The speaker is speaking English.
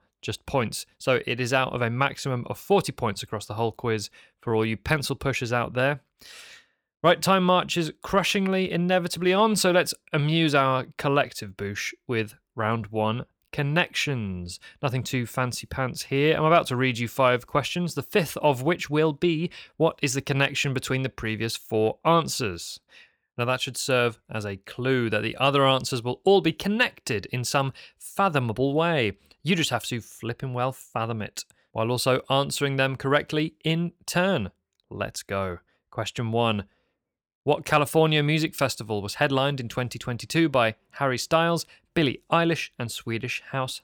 just points. So it is out of a maximum of 40 points across the whole quiz for all you pencil pushers out there. Right, time marches crushingly, inevitably on. So let's amuse our collective boosh with round one connections nothing too fancy pants here i'm about to read you five questions the fifth of which will be what is the connection between the previous four answers now that should serve as a clue that the other answers will all be connected in some fathomable way you just have to flip and well fathom it while also answering them correctly in turn let's go question one what California Music Festival was headlined in 2022 by Harry Styles, Billie Eilish, and Swedish House